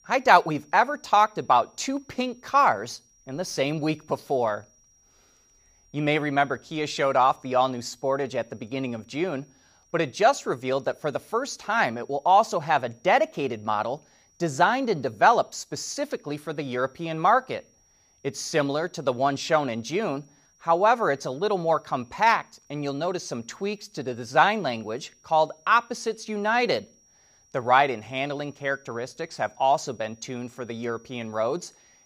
I doubt we've ever talked about two pink cars in the same week before. You may remember Kia showed off the all new Sportage at the beginning of June. But it just revealed that for the first time it will also have a dedicated model designed and developed specifically for the European market. It's similar to the one shown in June, however, it's a little more compact, and you'll notice some tweaks to the design language called Opposites United. The ride and handling characteristics have also been tuned for the European roads,